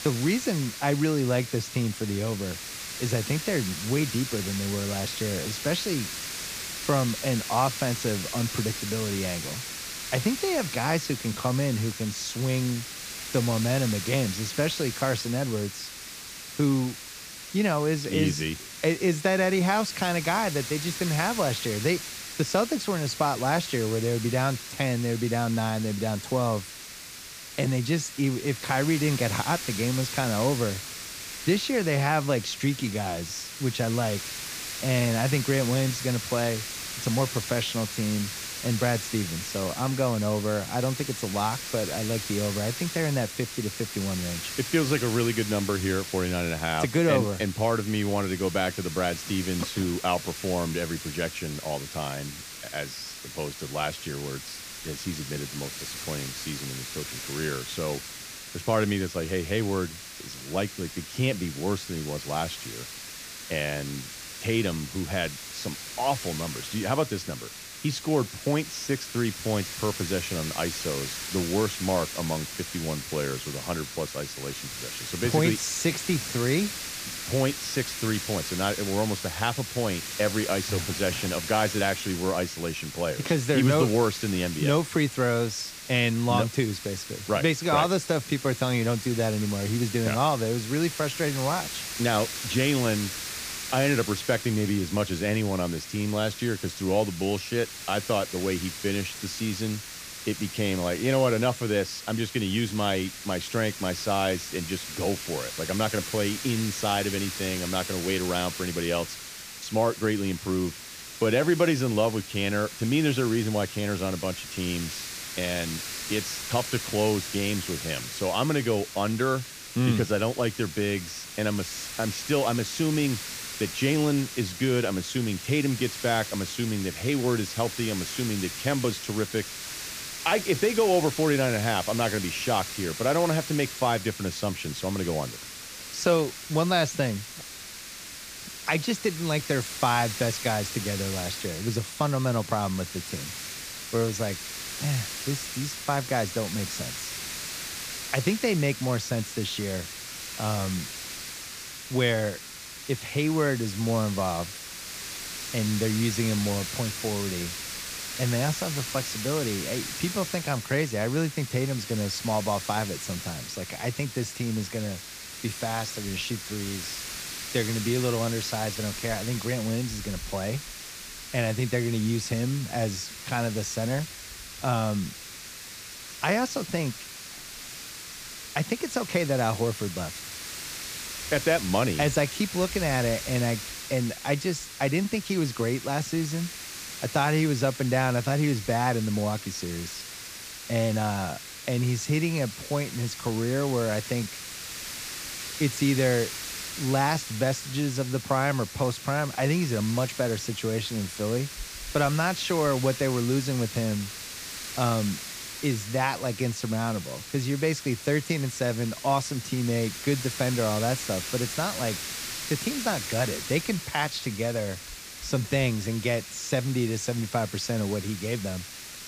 The reason I really like this team for the over is I think they're way deeper than they were last year, especially from an offensive unpredictability angle. I think they have guys who can come in who can swing the momentum of games, especially Carson Edwards, who, you know, is easy. is that Eddie House kind of guy that they just didn't have last year. They the Celtics were in a spot last year where they would be down 10, they'd be down 9, they'd be down 12 and they just if Kyrie didn't get hot, the game was kind of over. This year they have like streaky guys, which I like. And I think Grant Williams is going to play. It's a more professional team. And Brad Stevens, so I'm going over. I don't think it's a lock, but I like the over. I think they're in that 50 to 51 range. It feels like a really good number here at 49 and a half. It's a good and, over. And part of me wanted to go back to the Brad Stevens who outperformed every projection all the time, as opposed to last year where it's as he's admitted the most disappointing season in his coaching career. So there's part of me that's like, hey Hayward is likely they can't be worse than he was last year, and Tatum who had some awful numbers. Do you, how about this number? He scored .63 points per possession on ISOs, the worst mark among 51 players with 100 plus isolation possessions. So basically, .63 .63 points, and so we're almost a half a point every ISO oh possession of guys that actually were isolation players. Because he no, was the worst in the NBA. No free throws and long no, twos, basically. Right, basically, right. all the stuff people are telling you don't do that anymore. He was doing yeah. all of it. It was really frustrating to watch. Now, Jalen. I ended up respecting maybe as much as anyone on this team last year because through all the bullshit, I thought the way he finished the season, it became like you know what, enough of this. I'm just going to use my my strength, my size, and just go for it. Like I'm not going to play inside of anything. I'm not going to wait around for anybody else. Smart, greatly improved, but everybody's in love with Canner. To me, there's a reason why Canner's on a bunch of teams, and it's tough to close games with him. So I'm going to go under mm. because I don't like their bigs, and I'm a, I'm still I'm assuming that Jalen is good. I'm assuming Tatum gets back. I'm assuming that Hayward is healthy. I'm assuming that Kemba's terrific. I, if they go over 49 and a half, I'm not going to be shocked here, but I don't want to have to make five different assumptions, so I'm going to go under. So, one last thing. I just didn't like their five best guys together last year. It was a fundamental problem with the team where it was like, eh, this, these five guys don't make sense. I think they make more sense this year um, where... If Hayward is more involved, and they're using him more point forwardy, and they also have the flexibility, I, people think I'm crazy. I really think Tatum's going to small ball five at sometimes. Like I think this team is going to be fast. They're going to shoot threes. They're going to be a little undersized. They don't care. I think Grant Williams is going to play, and I think they're going to use him as kind of the center. Um, I also think, I think it's okay that Al Horford left at that money. As I keep looking at it and I and I just I didn't think he was great last season. I thought he was up and down. I thought he was bad in the Milwaukee series. And uh and he's hitting a point in his career where I think it's either last vestiges of the prime or post prime. I think he's in a much better situation in Philly, but I'm not sure what they were losing with him. Um is that like insurmountable? Because you're basically 13 and seven, awesome teammate, good defender, all that stuff. But it's not like the team's not gutted. They can patch together some things and get 70 to 75% of what he gave them.